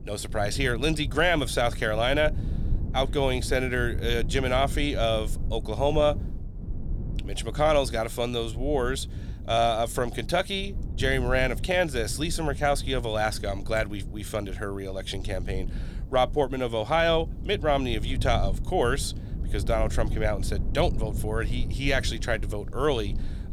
No surprise here. Lindsey Graham of South Carolina, outgoing Senator uh, Jim Manoffi of Oklahoma, Mitch McConnell's got to fund those wars. Uh, from kentucky jerry moran of kansas lisa murkowski of alaska i'm glad we, we funded her reelection campaign rob portman of ohio mitt romney of utah of course because donald trump came out and said don't vote for it he, he actually tried to vote early